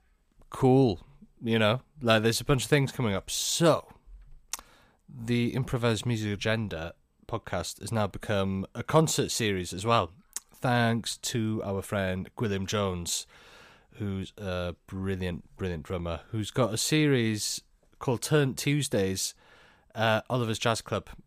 cool you know like there's a bunch of things coming up so the improvised music agenda podcast has now become a concert series as well thanks to our friend Gwilym jones Who's a brilliant, brilliant drummer who's got a series called Turn Tuesdays at Oliver's Jazz Club